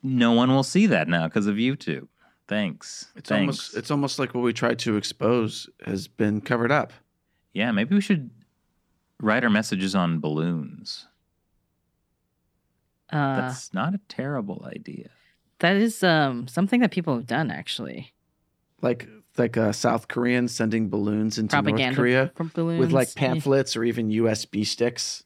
no one will see that now because of YouTube. Thanks. It's almost—it's almost like what we tried to expose has been covered up. Yeah, maybe we should write our messages on balloons. Uh, That's not a terrible idea. That is um, something that people have done actually, like like uh, South Koreans sending balloons into Propaganda North Korea balloons with like pamphlets and... or even USB sticks.